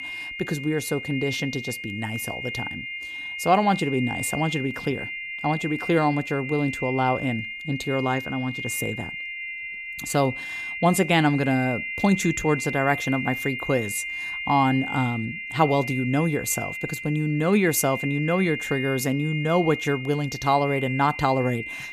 because we are so conditioned to just be nice all the time. So I don't want you to be nice. I want you to be clear. I want you to be clear on what you're willing to allow in into your life. And I want you to say that. So once again, I'm gonna point you towards the direction of my free quiz on um, how well do you know yourself? Because when you know yourself and you know your triggers and you know what you're willing to tolerate and not tolerate,